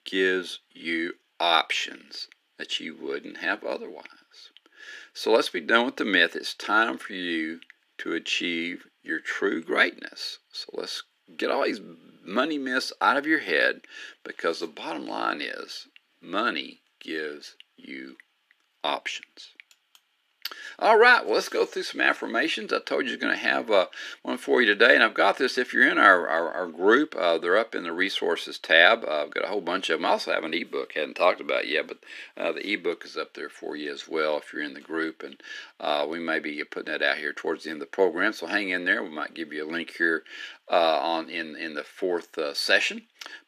gives you options that you wouldn't have otherwise so let's be done with the myth it's time for you to achieve your true greatness so let's Get all these money myths out of your head because the bottom line is money gives you options alright well let's go through some affirmations I told you're gonna have uh, one for you today and I've got this if you're in our, our, our group uh, they're up in the resources tab uh, I've got a whole bunch of them I also have an ebook hadn't talked about it yet but uh, the ebook is up there for you as well if you're in the group and uh, we may be putting that out here towards the end of the program so hang in there we might give you a link here uh, on in in the fourth uh, session